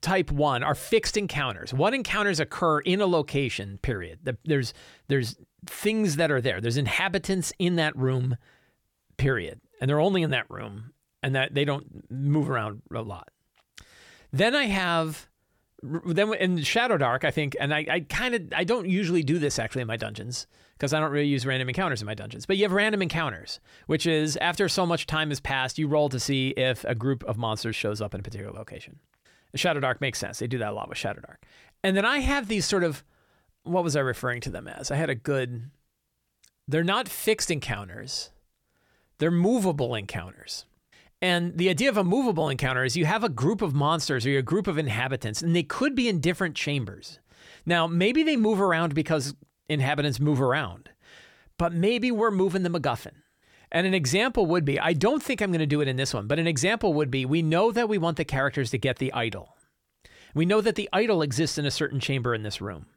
type one are fixed encounters. What encounters occur in a location period? There's, there's things that are there. There's inhabitants in that room period, and they're only in that room, and that they don't move around a lot. Then I have then in shadow dark i think and i, I kind of i don't usually do this actually in my dungeons because i don't really use random encounters in my dungeons but you have random encounters which is after so much time has passed you roll to see if a group of monsters shows up in a particular location shadow dark makes sense they do that a lot with shadow dark and then i have these sort of what was i referring to them as i had a good they're not fixed encounters they're movable encounters and the idea of a movable encounter is you have a group of monsters or a group of inhabitants and they could be in different chambers now maybe they move around because inhabitants move around but maybe we're moving the macguffin and an example would be i don't think i'm going to do it in this one but an example would be we know that we want the characters to get the idol we know that the idol exists in a certain chamber in this room